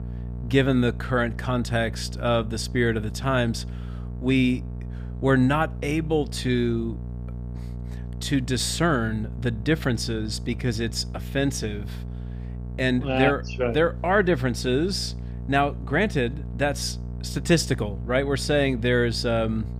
given the current context of the spirit of the times. We were not able to, to discern the differences because it's offensive, and well, there right. there are differences. Now, granted, that's statistical, right? We're saying there's um,